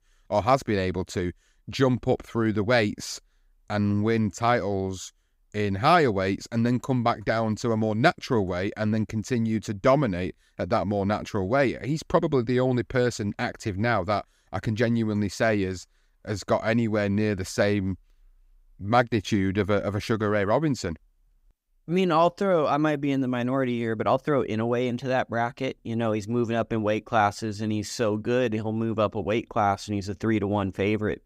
or has been able to jump up through the weights and win titles in higher weights and then come back down to a more natural weight and then continue to dominate at that more natural weight. He's probably the only person active now that I can genuinely say is has got anywhere near the same magnitude of a, of a Sugar Ray Robinson i mean i'll throw i might be in the minority here but i'll throw in a way into that bracket you know he's moving up in weight classes and he's so good he'll move up a weight class and he's a three to one favorite